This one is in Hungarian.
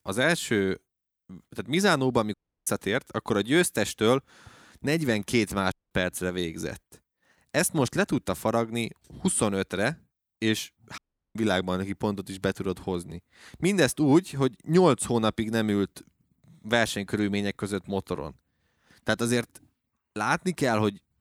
Az első, tehát Mizánóban, amikor visszatért, akkor a győztestől 42 másodpercre végzett. Ezt most le tudta faragni 25-re, és világban aki pontot is be tudott hozni. Mindezt úgy, hogy 8 hónapig nem ült versenykörülmények között motoron. Tehát azért látni kell, hogy